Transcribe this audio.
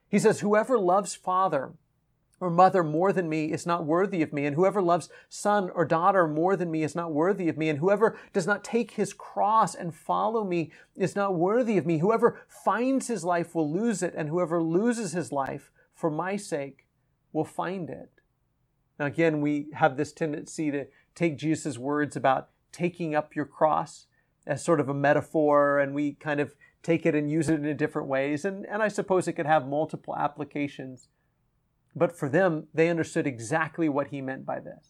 He says, Whoever loves father or mother more than me is not worthy of me. And whoever loves son or daughter more than me is not worthy of me. And whoever does not take his cross and follow me is not worthy of me. Whoever finds his life will lose it. And whoever loses his life for my sake will find it. Now, again, we have this tendency to take Jesus' words about Taking up your cross as sort of a metaphor, and we kind of take it and use it in different ways. And, and I suppose it could have multiple applications. But for them, they understood exactly what he meant by this.